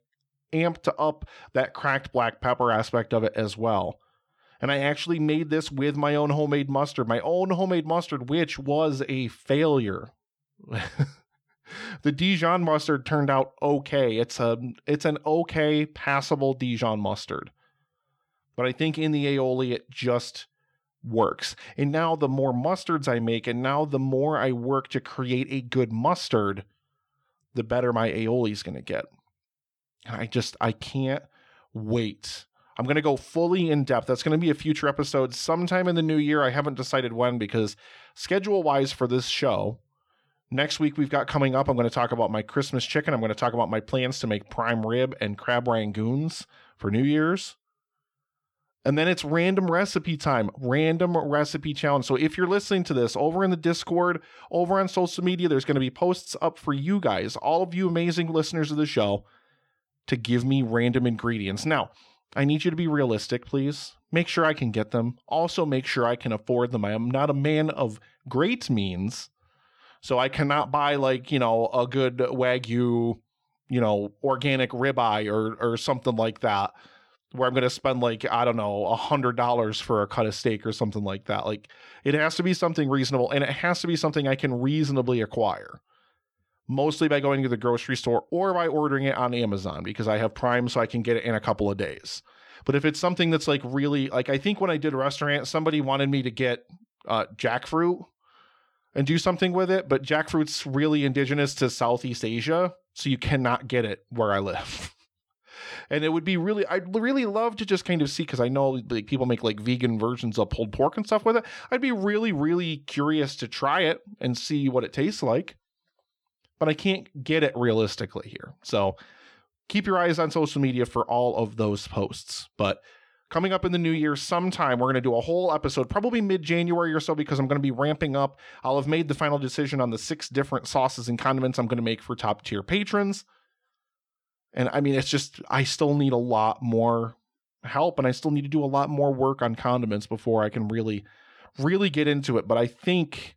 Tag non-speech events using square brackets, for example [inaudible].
amped up that cracked black pepper aspect of it as well and I actually made this with my own homemade mustard, my own homemade mustard, which was a failure. [laughs] the Dijon mustard turned out okay. It's a it's an okay, passable Dijon mustard. But I think in the aioli, it just works. And now the more mustards I make, and now the more I work to create a good mustard, the better my aioli is going to get. And I just I can't wait. I'm going to go fully in depth. That's going to be a future episode sometime in the new year. I haven't decided when because, schedule wise, for this show, next week we've got coming up, I'm going to talk about my Christmas chicken. I'm going to talk about my plans to make prime rib and crab rangoons for New Year's. And then it's random recipe time, random recipe challenge. So, if you're listening to this over in the Discord, over on social media, there's going to be posts up for you guys, all of you amazing listeners of the show, to give me random ingredients. Now, I need you to be realistic, please. Make sure I can get them. Also, make sure I can afford them. I am not a man of great means. So, I cannot buy, like, you know, a good Wagyu, you know, organic ribeye or, or something like that, where I'm going to spend, like, I don't know, $100 for a cut of steak or something like that. Like, it has to be something reasonable and it has to be something I can reasonably acquire. Mostly by going to the grocery store or by ordering it on Amazon because I have Prime so I can get it in a couple of days. But if it's something that's like really, like I think when I did a restaurant, somebody wanted me to get uh, jackfruit and do something with it. But jackfruit's really indigenous to Southeast Asia. So you cannot get it where I live. [laughs] and it would be really, I'd really love to just kind of see because I know like, people make like vegan versions of pulled pork and stuff with it. I'd be really, really curious to try it and see what it tastes like. But I can't get it realistically here. So keep your eyes on social media for all of those posts. But coming up in the new year, sometime, we're going to do a whole episode, probably mid January or so, because I'm going to be ramping up. I'll have made the final decision on the six different sauces and condiments I'm going to make for top tier patrons. And I mean, it's just, I still need a lot more help and I still need to do a lot more work on condiments before I can really, really get into it. But I think